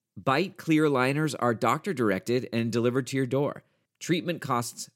Bite clear liners are doctor directed and delivered to your door. Treatment costs